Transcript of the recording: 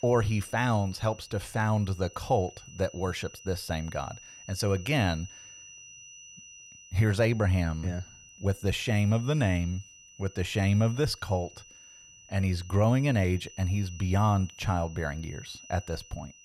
or he founds, helps to found the cult that worships this same God. And so, again, here's Abraham yeah. with the shame of the name, with the shame of this cult, and he's growing in age and he's beyond childbearing years at this point.